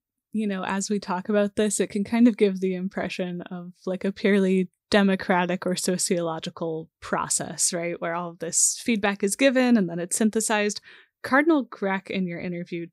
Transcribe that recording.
you know, as we talk about this it can kind of give the impression of like a purely democratic or sociological process, right? Where all of this feedback is given and then it's synthesized cardinal grec in your interview